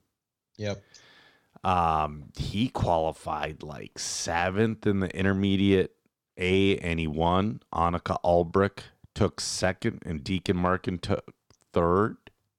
Yep. Um. He qualified like seventh in the intermediate A, and he won. Annika Albrick took second, and Deacon Martin took third.